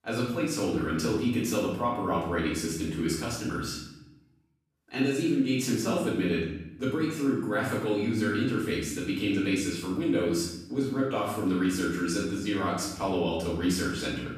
as a placeholder until he could sell the proper operating system to his customers. And as even Gates himself admitted, the breakthrough graphical user interface that became the basis for Windows was ripped off from the researchers at the Xerox Palo Alto Research Center.